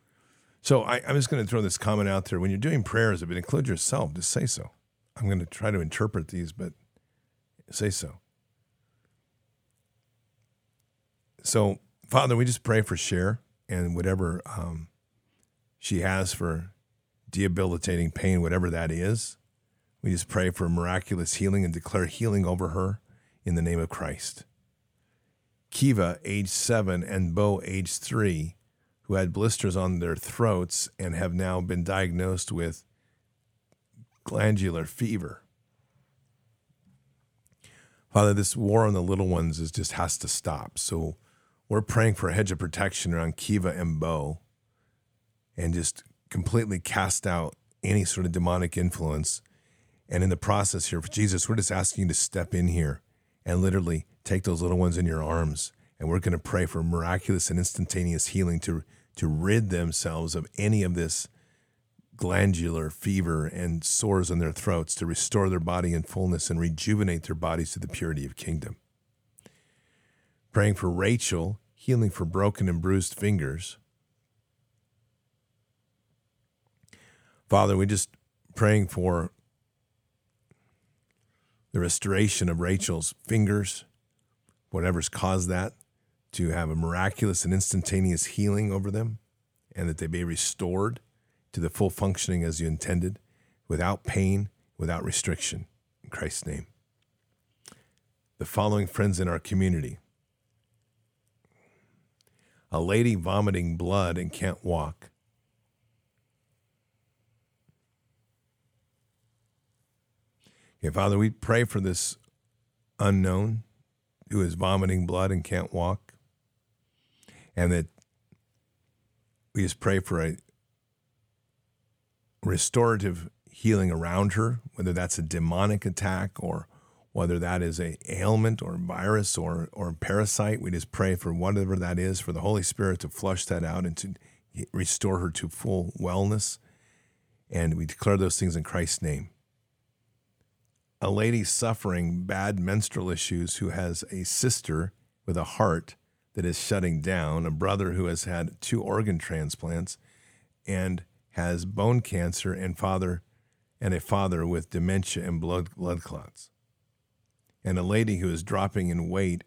So I, I'm just going to throw this comment out there: when you're doing prayers, if include yourself. Just say so. I'm going to try to interpret these, but say so. So, Father, we just pray for Cher and whatever um, she has for. Debilitating pain, whatever that is. We just pray for miraculous healing and declare healing over her in the name of Christ. Kiva, age seven, and Bo, age three, who had blisters on their throats and have now been diagnosed with glandular fever. Father, this war on the little ones is, just has to stop. So we're praying for a hedge of protection around Kiva and Bo and just completely cast out any sort of demonic influence and in the process here for Jesus we're just asking you to step in here and literally take those little ones in your arms and we're going to pray for miraculous and instantaneous healing to, to rid themselves of any of this glandular fever and sores on their throats to restore their body in fullness and rejuvenate their bodies to the purity of kingdom. Praying for Rachel healing for broken and bruised fingers, Father, we're just praying for the restoration of Rachel's fingers, whatever's caused that, to have a miraculous and instantaneous healing over them, and that they be restored to the full functioning as you intended, without pain, without restriction, in Christ's name. The following friends in our community a lady vomiting blood and can't walk. Yeah, Father, we pray for this unknown who is vomiting blood and can't walk. And that we just pray for a restorative healing around her, whether that's a demonic attack or whether that is a ailment or a virus or, or a parasite. We just pray for whatever that is, for the Holy Spirit to flush that out and to restore her to full wellness. And we declare those things in Christ's name. A lady suffering bad menstrual issues, who has a sister with a heart that is shutting down, a brother who has had two organ transplants, and has bone cancer, and father, and a father with dementia and blood blood clots, and a lady who is dropping in weight